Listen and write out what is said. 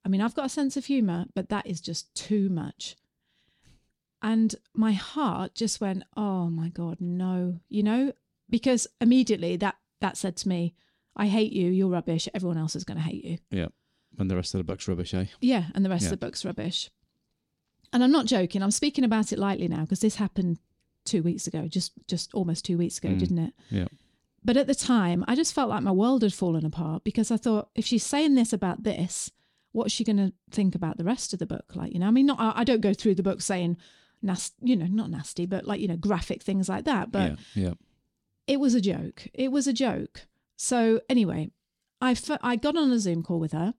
I mean, I've got a sense of humour, but that is just too much. And my heart just went, Oh my God, no. You know? Because immediately that that said to me, I hate you, you're rubbish, everyone else is gonna hate you. Yeah. And the rest of the book's rubbish, eh? Yeah, and the rest yeah. of the book's rubbish. And I'm not joking. I'm speaking about it lightly now because this happened two weeks ago, just just almost two weeks ago, mm, didn't it? Yeah. But at the time, I just felt like my world had fallen apart because I thought, if she's saying this about this, what's she going to think about the rest of the book? Like, you know, I mean, not I, I don't go through the book saying nasty, you know, not nasty, but like, you know, graphic things like that. But yeah, yeah. it was a joke. It was a joke. So anyway, I, f- I got on a Zoom call with her